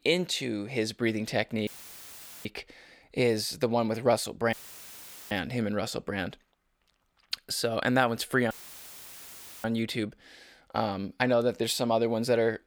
into his breathing technique is the one with Russell Brand, him and Russell Brand. So, and that one's free on YouTube. Um, I know that there's some other ones that are